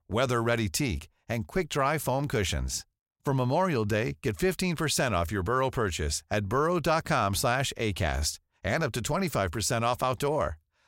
weather-ready teak, and quick-dry foam cushions. For Memorial Day, get 15% off your Burrow purchase at burrow.com acast and up to 25% off outdoor.